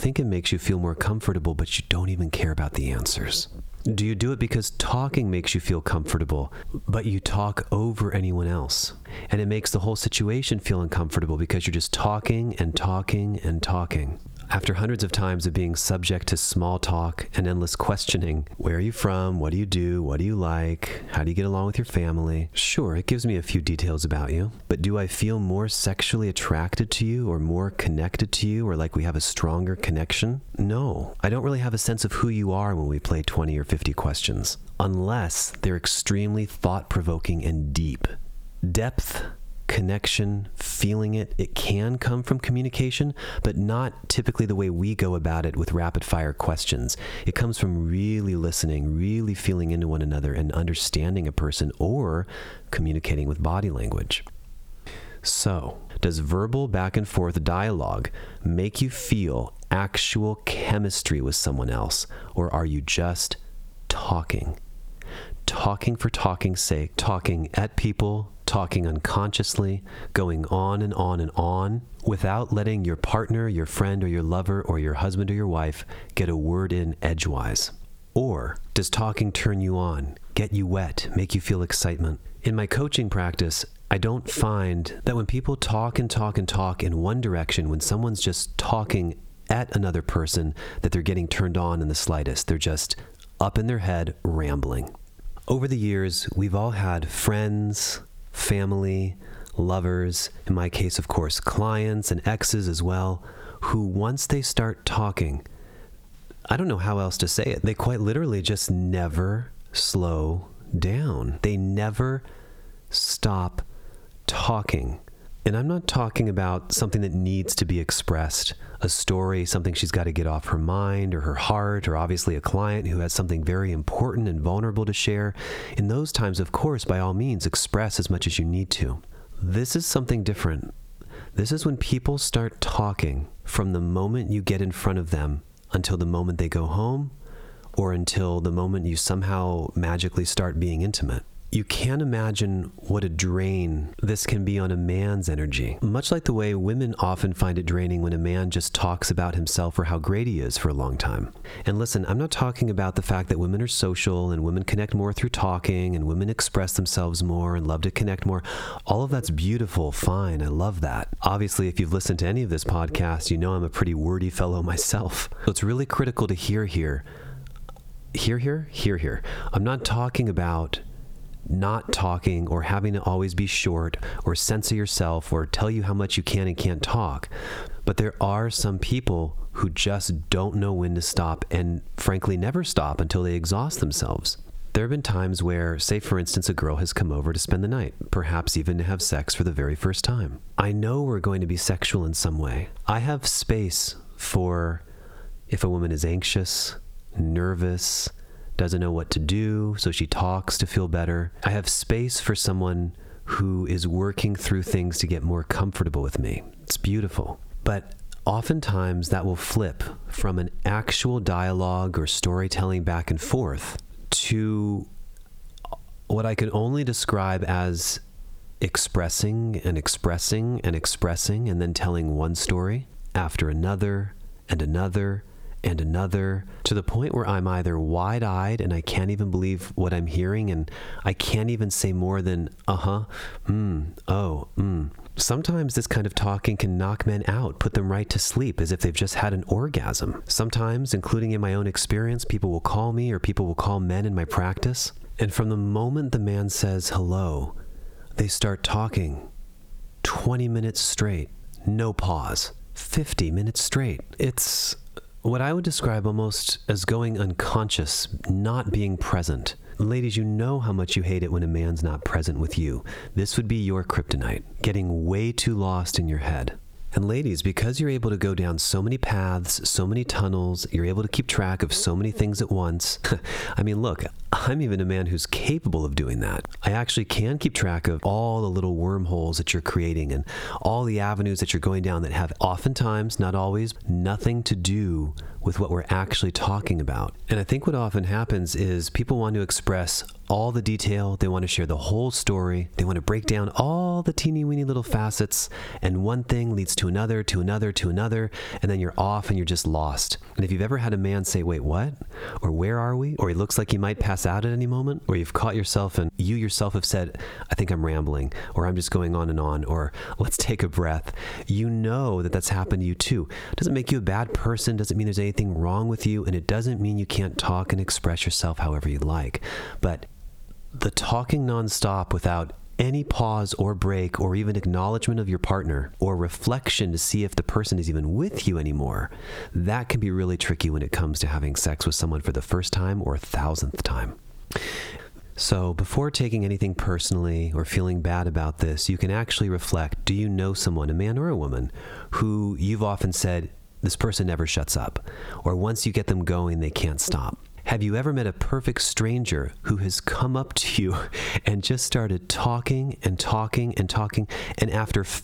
it makes you feel more comfortable, but you don't even care about the answers? Do you do it because talking makes you feel comfortable, but you talk over anyone else? And it makes the whole situation feel uncomfortable because you're just talking and talking and talking. After hundreds of times of being subject to small talk and endless questioning, where are you from? What do you do? What do you like? How do you get along with your family? Sure, it gives me a few details about you, but do I feel more sexually attracted to you or more connected to you or like we have a stronger connection? No, I don't really have a sense of who you are when we play 20 or 50 questions, unless they're extremely thought provoking and deep. Depth, connection, Feeling it, it can come from communication, but not typically the way we go about it with rapid fire questions. It comes from really listening, really feeling into one another and understanding a person or communicating with body language. So, does verbal back and forth dialogue make you feel actual chemistry with someone else, or are you just talking? Talking for talking's sake, talking at people, talking unconsciously. Going on and on and on without letting your partner, your friend, or your lover, or your husband or your wife get a word in edgewise? Or does talking turn you on, get you wet, make you feel excitement? In my coaching practice, I don't find that when people talk and talk and talk in one direction, when someone's just talking at another person, that they're getting turned on in the slightest. They're just up in their head, rambling. Over the years, we've all had friends, family, Lovers, in my case, of course, clients and exes as well, who once they start talking, I don't know how else to say it, they quite literally just never slow down. They never stop talking. And I'm not talking about something that needs to be expressed a story, something she's got to get off her mind or her heart, or obviously a client who has something very important and vulnerable to share. In those times, of course, by all means, express as much as you need to. This is something different. This is when people start talking from the moment you get in front of them until the moment they go home or until the moment you somehow magically start being intimate. You can't imagine what a drain this can be on a man's energy, much like the way women often find it draining when a man just talks about himself or how great he is for a long time. And listen, I'm not talking about the fact that women are social and women connect more through talking and women express themselves more and love to connect more all of that's beautiful fine i love that obviously if you've listened to any of this podcast you know i'm a pretty wordy fellow myself so it's really critical to hear here hear here hear here i'm not talking about not talking or having to always be short or censor yourself or tell you how much you can and can't talk but there are some people who just don't know when to stop and frankly never stop until they exhaust themselves there have been times where, say, for instance, a girl has come over to spend the night, perhaps even to have sex for the very first time. I know we're going to be sexual in some way. I have space for if a woman is anxious, nervous, doesn't know what to do, so she talks to feel better. I have space for someone who is working through things to get more comfortable with me. It's beautiful. But oftentimes that will flip from an actual dialogue or storytelling back and forth. To what I could only describe as expressing and expressing and expressing, and then telling one story after another and another and another, to the point where I'm either wide eyed and I can't even believe what I'm hearing, and I can't even say more than, uh huh, mm, oh, mm. Sometimes this kind of talking can knock men out, put them right to sleep as if they've just had an orgasm. Sometimes, including in my own experience, people will call me or people will call men in my practice. And from the moment the man says hello, they start talking 20 minutes straight. No pause. 50 minutes straight. It's what I would describe almost as going unconscious, not being present. Ladies, you know how much you hate it when a man's not present with you. This would be your kryptonite. Getting way too lost in your head. And ladies, because you're able to go down so many paths, so many tunnels, you're able to keep track of so many things at once. I mean, look, I'm even a man who's capable of doing that. I actually can keep track of all the little wormholes that you're creating and all the avenues that you're going down that have oftentimes, not always, nothing to do with what we're actually talking about. And I think what often happens is people want to express, all the detail they want to share the whole story they want to break down all the teeny weeny little facets and one thing leads to another to another to another and then you're off and you're just lost and if you've ever had a man say wait what or where are we or he looks like he might pass out at any moment or you've caught yourself and you yourself have said i think i'm rambling or i'm just going on and on or let's take a breath you know that that's happened to you too it doesn't make you a bad person doesn't mean there's anything wrong with you and it doesn't mean you can't talk and express yourself however you like but the talking stop without any pause or break or even acknowledgement of your partner or reflection to see if the person is even with you anymore, that can be really tricky when it comes to having sex with someone for the first time or a thousandth time. So, before taking anything personally or feeling bad about this, you can actually reflect do you know someone, a man or a woman, who you've often said this person never shuts up? Or once you get them going, they can't stop. Have you ever met a perfect stranger who has come up to you and just started talking and talking and talking? And after